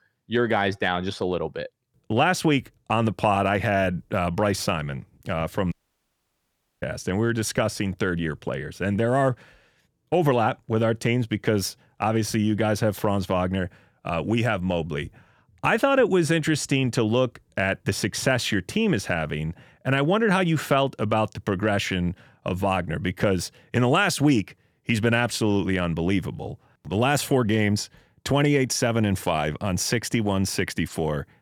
your guys down just a little bit last week on the pod i had uh, bryce simon uh, from podcast and we were discussing third year players and there are overlap with our teams because obviously you guys have franz wagner uh, we have mobley i thought it was interesting to look at the success your team is having and i wondered how you felt about the progression of wagner because in the last week he's been absolutely unbelievable the last four games 28, 7, and 5 on 61, 64,